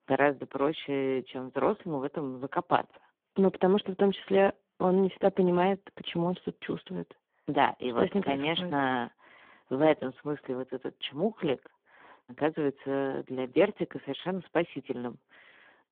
гораздо проще, чем взрослому в этом закопаться. Ну, потому что в том числе он не всегда понимает, почему он что-то чувствует. Да, и что вот, с ним конечно, происходит. в этом смысле вот этот чмухлик оказывается для Бертика совершенно спасительным,